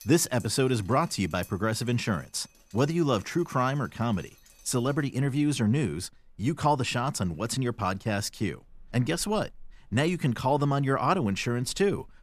This episode is brought to you by Progressive Insurance. Whether you love true crime or comedy, celebrity interviews or news, you call the shots on what's in your podcast queue. And guess what? Now you can call them on your auto insurance too